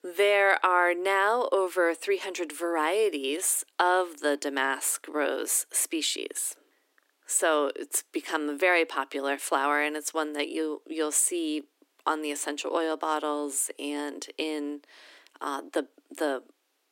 There are now over 300 varieties of the damask rose species. So it's become a very popular flower, and it's one that you, you'll see on the essential oil bottles and in uh, the, the